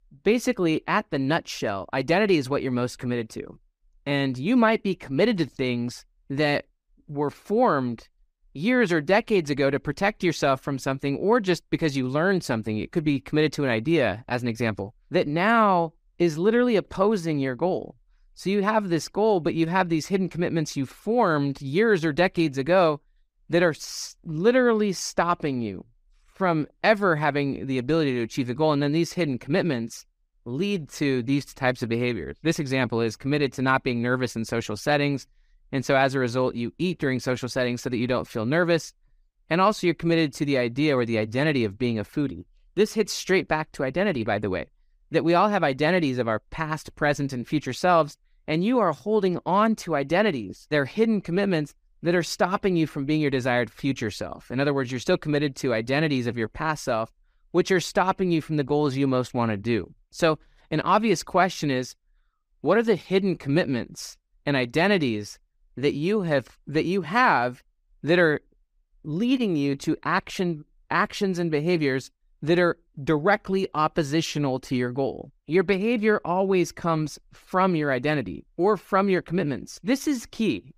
basically at the nutshell identity is what you're most committed to and you might be committed to things that were formed Years or decades ago, to protect yourself from something, or just because you learned something, it could be committed to an idea, as an example, that now is literally opposing your goal. So you have this goal, but you have these hidden commitments you formed years or decades ago that are s- literally stopping you from ever having the ability to achieve the goal. And then these hidden commitments lead to these types of behaviors. This example is committed to not being nervous in social settings. And so, as a result, you eat during social settings so that you don't feel nervous. And also, you're committed to the idea or the identity of being a foodie. This hits straight back to identity, by the way, that we all have identities of our past, present, and future selves. And you are holding on to identities. They're hidden commitments that are stopping you from being your desired future self. In other words, you're still committed to identities of your past self, which are stopping you from the goals you most want to do. So, an obvious question is what are the hidden commitments and identities? That you have that you have that are leading you to action actions and behaviors that are directly oppositional to your goal. Your behavior always comes from your identity or from your commitments. This is key,